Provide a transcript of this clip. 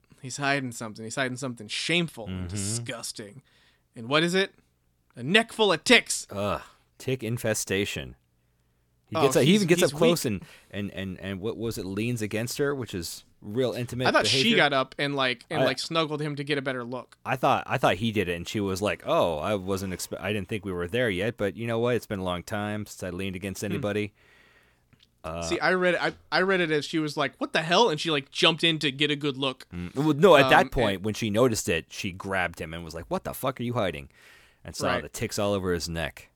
He's hiding something. He's hiding something shameful, mm-hmm. and disgusting. And what is it? A neck full of ticks. Ugh, Ugh. tick infestation. He gets. Oh, up, he even gets up close and, and and and what was it? Leans against her, which is. Real intimate. I thought behavior. she got up and like and I, like snuggled him to get a better look. I thought I thought he did it, and she was like, "Oh, I wasn't. Expe- I didn't think we were there yet." But you know what? It's been a long time since I leaned against anybody. Mm. Uh, See, I read it. I, I read it as she was like, "What the hell?" And she like jumped in to get a good look. Well, no, at um, that point and, when she noticed it, she grabbed him and was like, "What the fuck are you hiding?" And saw right. the ticks all over his neck.